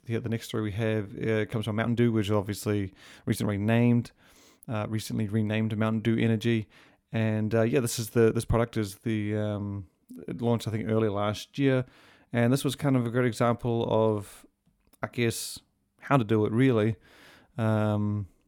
the the next story we have, uh, comes from Mountain Dew, which obviously recently renamed, uh, recently renamed Mountain Dew Energy, and uh, yeah, this is the this product is the um, it launched I think early last year, and this was kind of a good example of, I guess. How to do it really? Um,